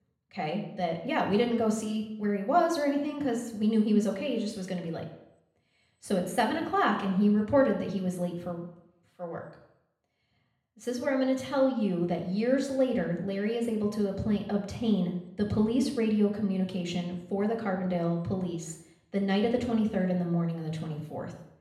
Okay, that yeah, we didn't go see where he was or anything because we knew he was okay. He just was going to be late. So it's seven o'clock, and he reported that he was late for for work. This is where I'm going to tell you that years later, Larry is able to obtain the police radio communication for the Carbondale Police the night of the 23rd and the morning of the 24th.